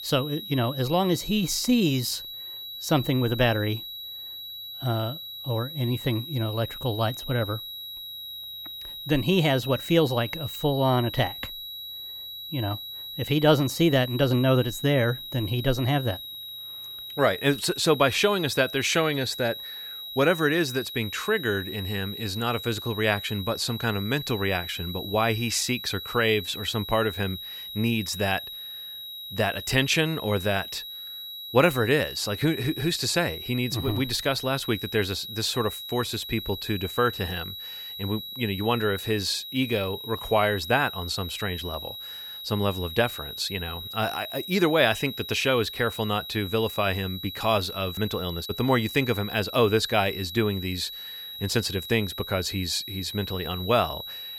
So, you know, as long as he sees something with a battery uh, or anything, you know, electrical lights, whatever, then he has what feels like a full on attack. You know, if he doesn't see that and doesn't know that it's there, then he doesn't have that. Right. And so by showing us that, they're showing us that. Whatever it is that's being triggered in him is not a physical reaction, but some kind of mental reaction. But why he seeks or craves or some part of him needs that—that that attention or that, whatever it is. Like who, who's to say he needs? Mm-hmm. We discussed last week that there's a, this sort of forces people to defer to him, and we, you know, you wonder if his ego requires that on some strange level some level of deference you know I, I, either way i think that the show is careful not to vilify him because of mental illness but the more you think of him as oh this guy is doing these insensitive things because he's he's mentally unwell